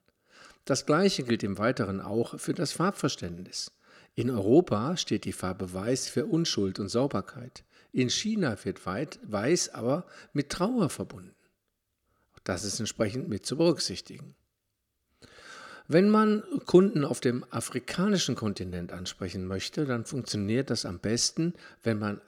Das Gleiche gilt im Weiteren auch für das Farbverständnis. In Europa steht die Farbe weiß für Unschuld und Sauberkeit. In China wird weiß aber mit Trauer verbunden. Das ist entsprechend mit zu berücksichtigen. Wenn man Kunden auf dem afrikanischen Kontinent ansprechen möchte, dann funktioniert das am besten, wenn man